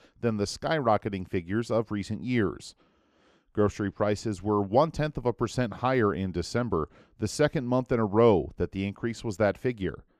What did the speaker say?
than the skyrocketing figures of recent years. Grocery prices were one tenth of a percent higher in December, the second month in a row that the increase was that figure.